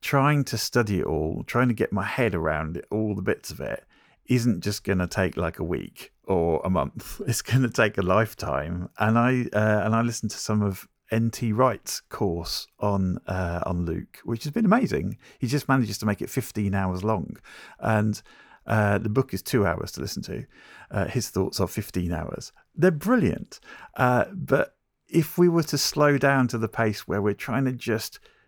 trying to study it all trying to get my head around it, all the bits of it isn't just gonna take like a week or a month it's gonna take a lifetime and I uh, and I listened to some of NT Wright's course on uh, on Luke which has been amazing he just manages to make it 15 hours long and uh, the book is two hours to listen to uh, his thoughts are 15 hours they're brilliant uh, but if we were to slow down to the pace where we're trying to just